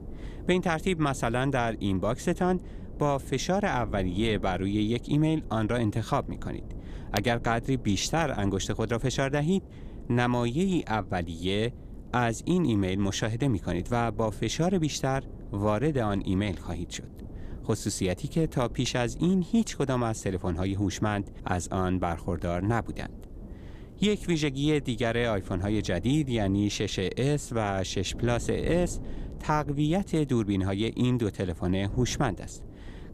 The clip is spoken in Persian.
به این ترتیب مثلا در این باکستان با فشار اولیه بر روی یک ایمیل آن را انتخاب می کنید. اگر قدری بیشتر انگشت خود را فشار دهید، نمایه اولیه از این ایمیل مشاهده می کنید و با فشار بیشتر وارد آن ایمیل خواهید شد. خصوصیتی که تا پیش از این هیچ کدام از تلفن‌های هوشمند از آن برخوردار نبودند. یک ویژگی دیگر آیفون های جدید یعنی 6S و 6 پلاس S تقویت دوربین های این دو تلفن هوشمند است.